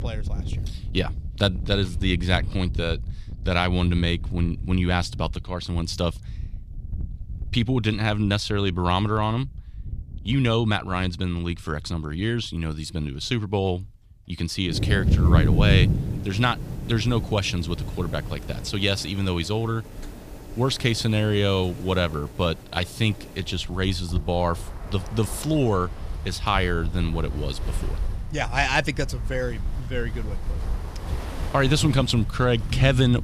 players last year. Yeah, that that is the exact point that that I wanted to make when when you asked about the Carson Wentz stuff. People didn't have necessarily a barometer on him. You know, Matt Ryan's been in the league for X number of years. You know, that he's been to a Super Bowl. You can see his character right away. There's not, there's no questions with a quarterback like that. So, yes, even though he's older, worst case scenario, whatever. But I think it just raises the bar. the The floor is higher than what it was before. Yeah, I, I think that's a very, very good way to put it. All right, this one comes from Craig. Kevin,